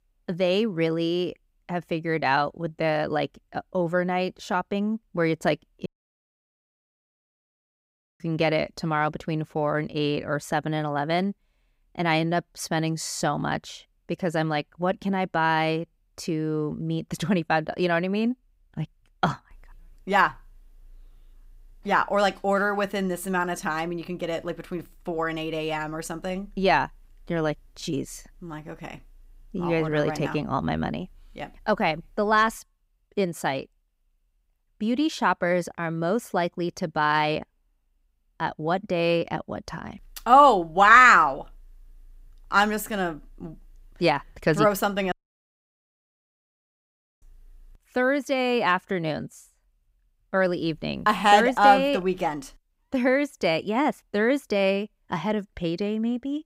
They really have figured out with the like overnight shopping where it's like, if can get it tomorrow between four and eight or seven and eleven. And I end up spending so much because I'm like, what can I buy to meet the twenty five dollars? You know what I mean? Like oh my god. Yeah. Yeah, or like order within this amount of time, and you can get it like between four and eight a.m. or something. Yeah, you're like, geez. I'm like, okay, you guys really right taking now. all my money. Yeah. Okay. The last insight: beauty shoppers are most likely to buy at what day? At what time? Oh wow! I'm just gonna yeah, because throw you... something at Thursday afternoons. Early evening ahead Thursday, of the weekend, Thursday. Yes, Thursday ahead of payday, maybe.